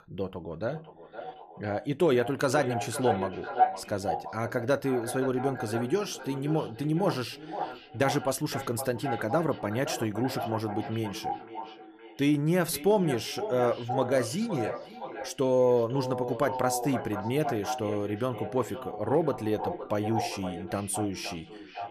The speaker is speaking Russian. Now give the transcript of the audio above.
до того, да. И то я только задним числом могу сказать. А когда ты своего ребенка заведешь, ты не, мо- ты не можешь, даже послушав Константина Кадавра, понять, что игрушек может быть меньше. Ты не вспомнишь э, в магазине, что нужно покупать простые предметы, что ребенку пофиг, робот ли это поющий и танцующий, э,